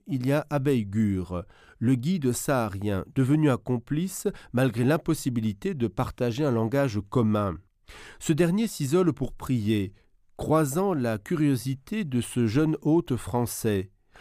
il y a Abeigure, le guide saharien, devenu accomplice malgré l'impossibilité de partager un langage commun. Ce dernier s'isole pour prier, croisant la curiosité de ce jeune hôte français.